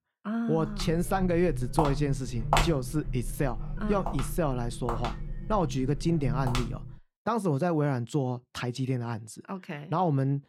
。我前三个月只做一件事情，就是 Excel，用 Excel 来说话、嗯。那我举一个经典案例哦、喔，当时我在微软做台积电的案子，OK，然后我们